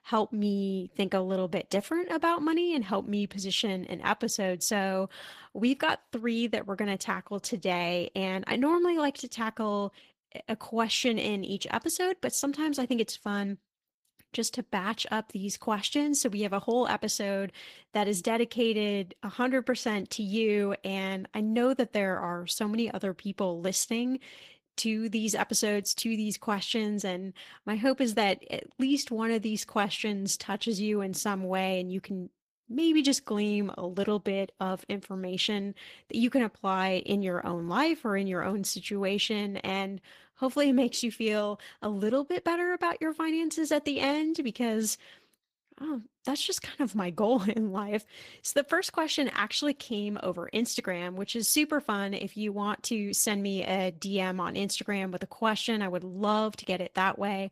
help me think a little bit different about money and help me position an episode. So we've got three that we're going to tackle today. And I normally like to tackle a question in each episode, but sometimes I think it's fun just to batch up these questions. So we have a whole episode that is dedicated 100% to you. And I know that there are so many other people listening to these episodes, to these questions. And my hope is that at least one of these questions touches you in some way and you can maybe just gleam a little bit of information that you can apply in your own life or in your own situation. And hopefully it makes you feel a little bit better about your finances at the end because Oh, that's just kind of my goal in life. So the first question actually came over Instagram, which is super fun. If you want to send me a DM on Instagram with a question, I would love to get it that way.